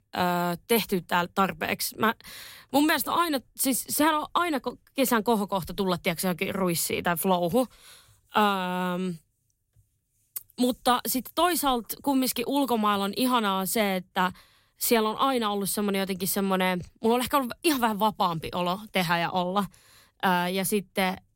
ö, täällä tarpeeksi. Mä, mun mielestä aina, siis sehän on aina kesän kohokohta tulla, tiedätkö, joku ruissi tai flowhu. Mutta sitten toisaalta kumminkin ulkomailla on ihanaa se, että siellä on aina ollut semmoinen jotenkin semmoinen, mulla on ehkä ollut ihan vähän vapaampi olo tehdä ja olla. Öö, ja sitten